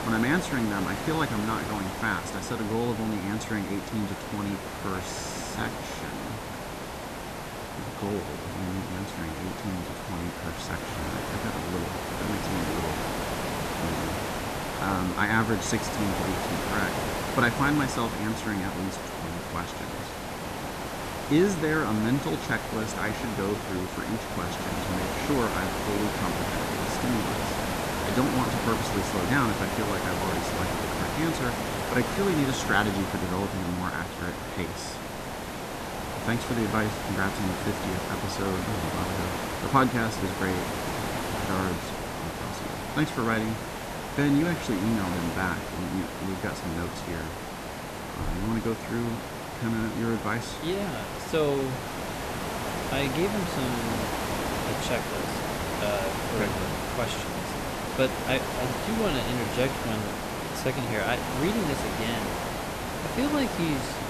when I'm answering them, I feel like I'm not going fast. I set a goal of only answering 18 to 20 per section. The goal of only answering 18 to 20 per section. I, I got a little that makes me a little queasy. Um, I average 16 to 18 correct, but I find myself answering at least 20 questions. Is there a mental checklist I should go through for each question to make sure I've fully comprehended the stimulus? I don't want to purposely slow down if I feel like I've already selected the correct answer, but I clearly need a strategy for developing a more accurate pace. Thanks for the advice. Congrats on the fiftieth episode—that was a while ago. The podcast is great. Regards, Bonifacio. Thanks for writing, Ben. You actually emailed him back, and you—we've got some notes here. Uh, you want to go through? kind of your advice yeah so I gave him some a checklist uh, for okay. the questions but I I do want to interject one second here I reading this again I feel like